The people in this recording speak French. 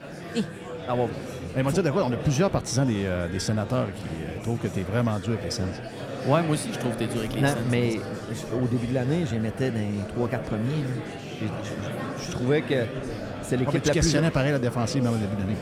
Et... Ça va. Hey, moi, tu Faut... de quoi on a plusieurs partisans des, euh, des sénateurs qui euh, trouvent que tu es vraiment dur avec les Sens. Ouais, moi aussi, je trouve que tu es dur avec les non, Sens. Mais, mais au début de l'année, j'émettais dans les trois quatre premiers. Je trouvais que c'est l'équipe qui plus... Tu questionnais pareil la défensive même au début de l'année.